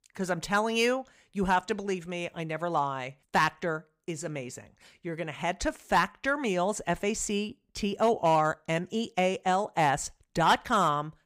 I'm telling you, you have to believe me. I never lie. Factor is amazing. You're going to head to Factor Meals, F A C T O R M E A L S dot com